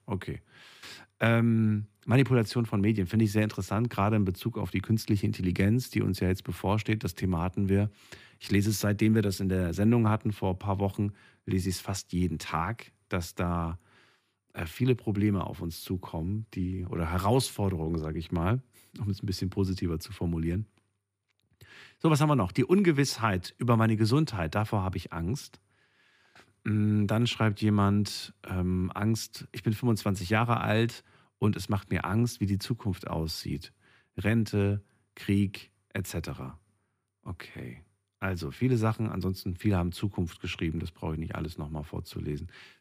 Okay. Ähm, Manipulation von Medien finde ich sehr interessant, gerade in Bezug auf die künstliche Intelligenz, die uns ja jetzt bevorsteht. Das Thema hatten wir. Ich lese es, seitdem wir das in der Sendung hatten vor ein paar Wochen, lese ich es fast jeden Tag, dass da. Viele Probleme auf uns zukommen, die oder Herausforderungen, sage ich mal, um es ein bisschen positiver zu formulieren. So, was haben wir noch? Die Ungewissheit über meine Gesundheit, davor habe ich Angst. Dann schreibt jemand: ähm, Angst, ich bin 25 Jahre alt und es macht mir Angst, wie die Zukunft aussieht. Rente, Krieg, etc. Okay. Also viele Sachen, ansonsten viele haben Zukunft geschrieben, das brauche ich nicht alles noch mal vorzulesen.